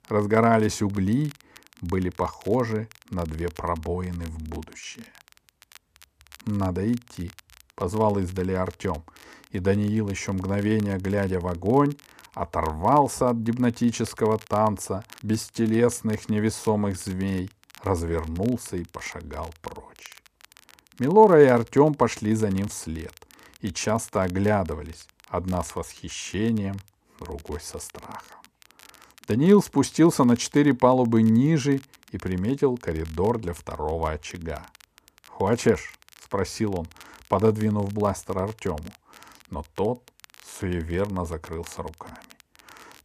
разгорались угли, были похожи на две пробоины в будущее. «Надо идти», — позвал издали Артем, и Даниил еще мгновение, глядя в огонь, оторвался от гипнотического танца бестелесных невесомых змей, развернулся и пошагал прочь. Милора и Артем пошли за ним вслед и часто оглядывались, одна с восхищением, другой со страхом. Даниил спустился на четыре палубы ниже и приметил коридор для второго очага. — Хочешь? — спросил он, пододвинув бластер Артему. Но тот суеверно закрылся руками.